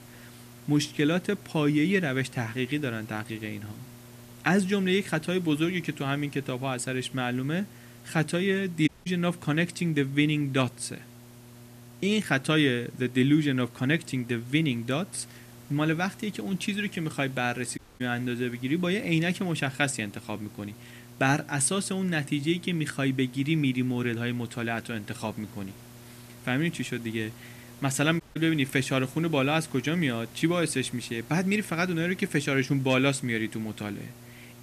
مشکلات پایه روش تحقیقی دارن تحقیق اینها از جمله یک خطای بزرگی که تو همین کتاب ها اثرش معلومه خطای دیلوژن of connecting the winning dots این خطای the delusion of connecting the winning dots مال وقتی که اون چیزی رو که میخوای بررسی و اندازه بگیری با یه عینک مشخصی انتخاب میکنی بر اساس اون نتیجه که میخوای بگیری میری موردهای مطالعت رو انتخاب میکنی فهمیدی چی شد دیگه مثلا میخواد ببینی فشار خون بالا از کجا میاد چی باعثش میشه بعد میری فقط اونایی رو که فشارشون بالاست میاری تو مطالعه